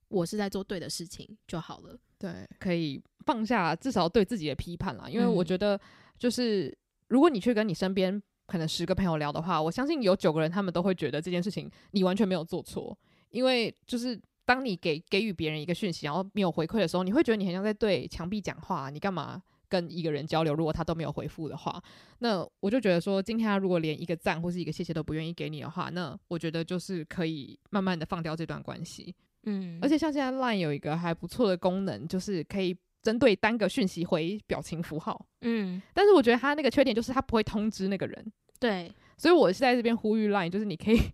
我是在做对的事情就好了。对，可以放下至少对自己的批判啦，因为我觉得，就是如果你去跟你身边。可能十个朋友聊的话，我相信有九个人他们都会觉得这件事情你完全没有做错，因为就是当你给给予别人一个讯息，然后没有回馈的时候，你会觉得你很像在对墙壁讲话。你干嘛跟一个人交流？如果他都没有回复的话，那我就觉得说，今天他如果连一个赞或是一个谢谢都不愿意给你的话，那我觉得就是可以慢慢的放掉这段关系。嗯，而且像现在烂有一个还不错的功能，就是可以。针对单个讯息回表情符号，嗯，但是我觉得他那个缺点就是他不会通知那个人，对，所以我是在这边呼吁，line 就是你可以